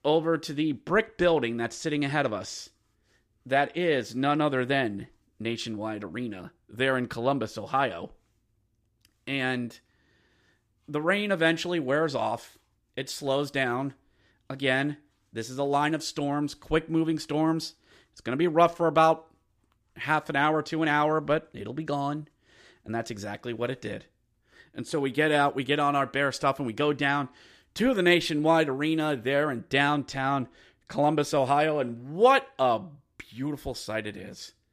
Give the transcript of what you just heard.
over to the brick building that's sitting ahead of us. That is none other than Nationwide Arena. There in Columbus, Ohio. And the rain eventually wears off. It slows down. Again, this is a line of storms, quick moving storms. It's going to be rough for about half an hour to an hour, but it'll be gone. And that's exactly what it did. And so we get out, we get on our bare stuff, and we go down to the nationwide arena there in downtown Columbus, Ohio. And what a beautiful sight it is